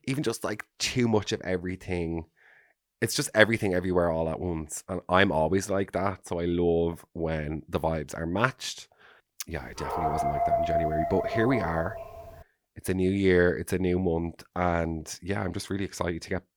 even just like too much of everything it's just everything everywhere all at once and i'm always like that so i love when the vibes are matched yeah i definitely wasn't like that in january but here we are it's a new year. It's a new month. And yeah, I'm just really excited to get